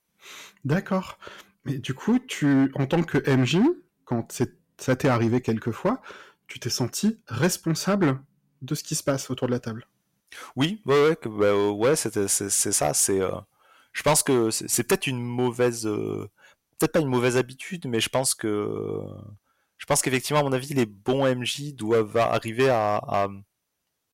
D'accord. Mais du coup, tu, en tant que MJ, quand c'est, ça t'est arrivé quelquefois tu t'es senti responsable de ce qui se passe autour de la table Oui, ouais, ouais, bah ouais c'est, c'est, c'est ça. c'est euh, Je pense que c'est, c'est peut-être une mauvaise... Euh, peut-être pas une mauvaise habitude, mais je pense que... Euh, je pense qu'effectivement, à mon avis, les bons MJ doivent arriver à, à,